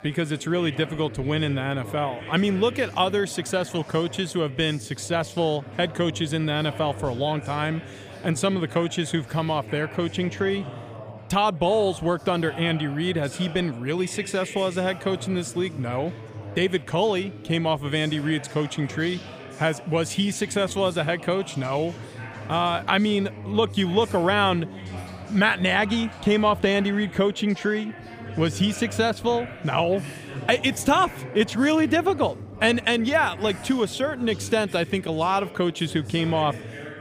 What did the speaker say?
because it's really difficult to win in the NFL. I mean, look at other successful coaches who have been successful head coaches in the NFL for a long time, and some of the coaches who've come off their coaching tree. Todd Bowles worked under Andy Reid. Has he been really successful as a head coach in this league? No. David Coley came off of Andy Reid's coaching tree. Has was he successful as a head coach? No. Uh, I mean, look, you look around, Matt Nagy came off the Andy Reid coaching tree. Was he successful? No. I, it's tough. It's really difficult. And and yeah, like to a certain extent, I think a lot of coaches who came off